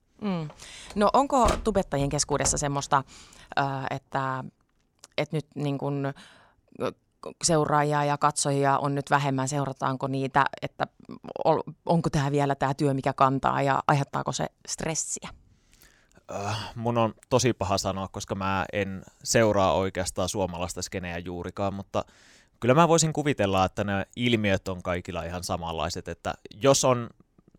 Mm. No onko tubettajien keskuudessa semmoista, että, että nyt niin seuraajia ja katsojia on nyt vähemmän, seurataanko niitä, että onko tämä vielä tämä työ, mikä kantaa ja aiheuttaako se stressiä? Mun on tosi paha sanoa, koska mä en seuraa oikeastaan suomalaista skenejä juurikaan, mutta kyllä mä voisin kuvitella, että nämä ilmiöt on kaikilla ihan samanlaiset. Että jos on